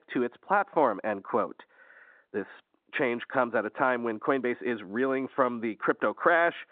to its platform end quote this change comes at a time when coinbase is reeling from the crypto crash